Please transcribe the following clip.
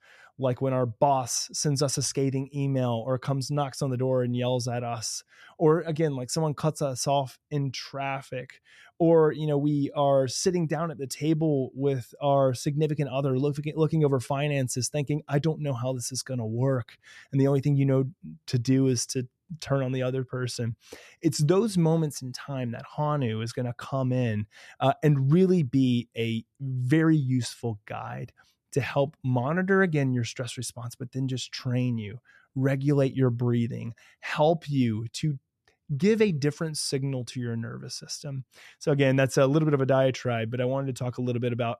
like when our boss sends us a scathing email, or comes knocks on the door and yells at us, or again, like someone cuts us off in traffic, or you know, we are sitting down at the table with our significant other, looking, looking over finances, thinking, "I don't know how this is going to work," and the only thing you know to do is to turn on the other person. It's those moments in time that Hanu is going to come in uh, and really be a very useful guide. To help monitor again your stress response, but then just train you, regulate your breathing, help you to give a different signal to your nervous system. So, again, that's a little bit of a diatribe, but I wanted to talk a little bit about